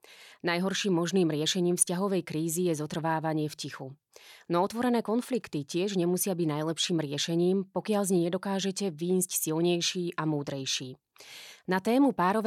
Najhorším možným riešením vzťahovej krízy je zotrvávanie v tichu. No otvorené konflikty tiež nemusia byť najlepším riešením, pokiaľ z nich nedokážete výjsť silnejší a múdrejší. Na tému